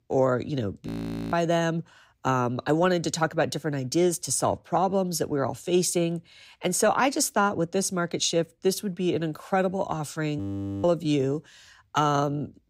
or you know, be by them. Um, I wanted to talk about different ideas to solve problems that we we're all facing, and so I just thought with this market shift, this would be an incredible offering all of you.